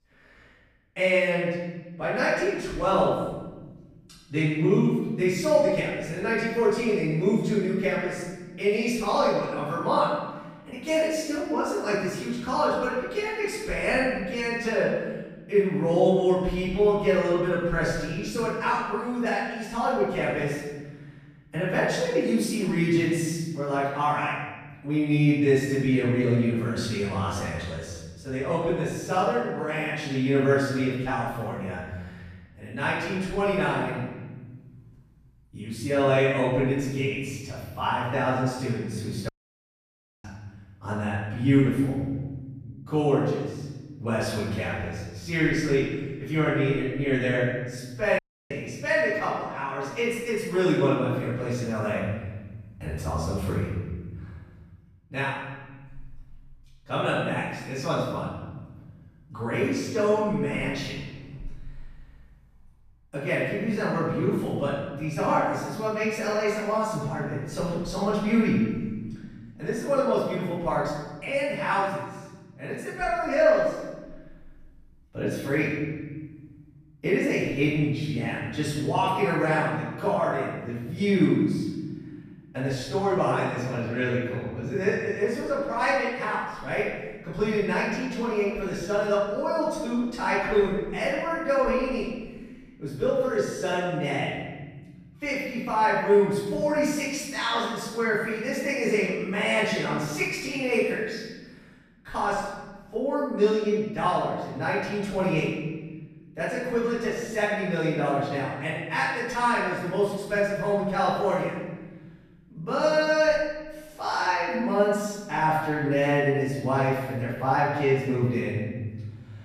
And by 1912, they moved, they sold the campus. And in 1914, they moved to a new campus in East Hollywood on Vermont. And again, it still wasn't like this huge college, but it began to expand, began to enroll more people and get a little bit of prestige. So it outgrew that East Hollywood campus. And eventually, the UC Regents were like, all right, we need this to be a real university in Los Angeles. So they opened the southern branch of the University of California. And in 1929, UCLA opened its gates to 5,000 students who started on that beautiful, gorgeous, Westwood campus. Seriously, if you are near, near there, spend day, spend a couple hours. It's it's really one of my favorite places in LA, and it's also free. Now, coming up next, this one's fun: Graystone Mansion. Again, I keep using that word beautiful, but these are. This is what makes LA so awesome. Part of it, so so much beauty, and this is one of the most beautiful parks and houses, and it's in Beverly Hills. But it's free. It is a hidden gem. Just walking around the garden, the views. And the story behind this one is really cool. This was a private house, right? Completed in 1928 for the son of the oil tycoon Edward Doheny. It was built for his son Ned. 55 rooms, 46,000 square feet. This thing is a mansion on 16 acres. Cost $4 million in 1928. That's equivalent to $70 million now. And at the time, it was the most expensive home in California. But five months after Ned and his wife and their five kids moved in,